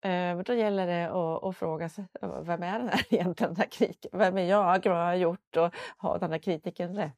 Då gäller det att ifrågasätta. Vem är den här, här kritiken Vem är jag? Vad har gjort gjort? Har den här kritiken